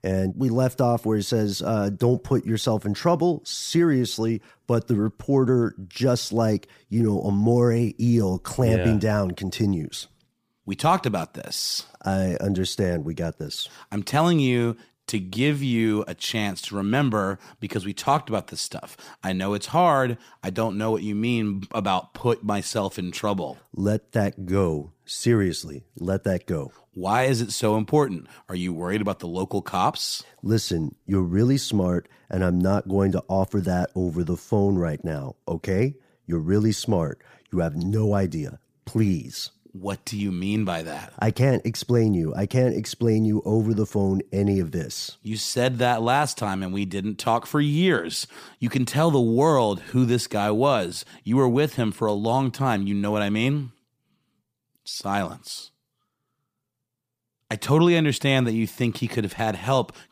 and we left off where he says uh, don't put yourself in trouble seriously but the reporter just like you know amore eel clamping yeah. down continues we talked about this i understand we got this i'm telling you to give you a chance to remember because we talked about this stuff i know it's hard i don't know what you mean about put myself in trouble let that go Seriously, let that go. Why is it so important? Are you worried about the local cops? Listen, you're really smart, and I'm not going to offer that over the phone right now, okay? You're really smart. You have no idea. Please. What do you mean by that? I can't explain you. I can't explain you over the phone any of this. You said that last time, and we didn't talk for years. You can tell the world who this guy was. You were with him for a long time. You know what I mean? silence i totally understand that you think he could have had help